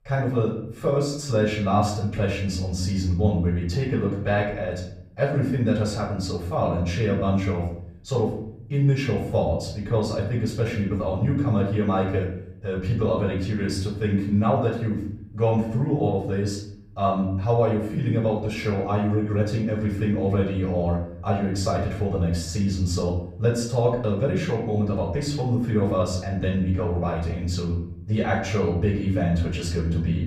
kind of a first slash last impressions on season one, where we take a look back at everything that has happened so far and share a bunch of sort of initial thoughts. Because I think, especially with our newcomer here, Mike, uh, uh, people are very curious to think now that you've gone through all of this. How are you feeling about the show? Are you regretting everything already? Or are you excited for the next season? So, let's talk a very short moment about this from the three of us, and then we go right into the actual big event, which is going to be,